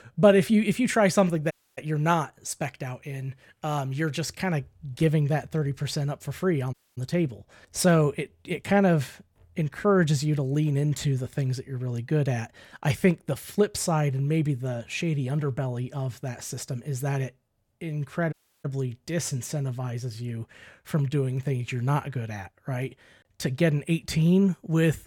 but if you if you try something that you're not specced out in um you're just kind of giving that 30 percent up for free on the table so it it kind of encourages you to lean into the things that you're really good at. I think the flip side and maybe the shady underbelly of that system is that it incredibly disincentivizes you from doing things you're not good at, right? To get an 18 with